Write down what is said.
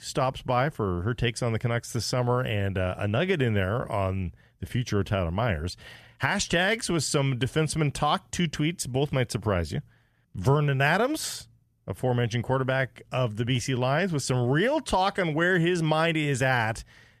stops by for her takes on the Canucks this summer and uh, a nugget in there on the future of Tyler Myers. Hashtags with some defenseman talk. Two tweets, both might surprise you. Vernon Adams, aforementioned quarterback of the BC Lions, with some real talk on where his mind is at